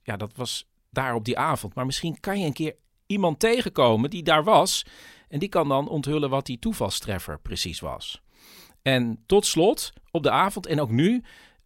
ja, dat was daar op die avond. Maar misschien kan je een keer. Iemand tegenkomen die daar was en die kan dan onthullen wat die toevalstreffer precies was. En tot slot op de avond en ook nu,